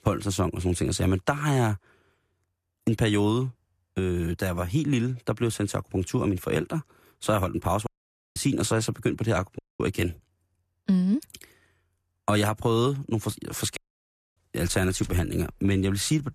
poldsæson og sådan ting og sager. Men der har jeg en periode, øh, da jeg var helt lille, der blev sendt til akupunktur af mine forældre. Så har jeg holdt en pause, hvor medicin, og så er jeg så begyndt på det her akupunktur igen. mm og jeg har prøvet nogle fors- forskellige alternative behandlinger, men jeg vil sige, det,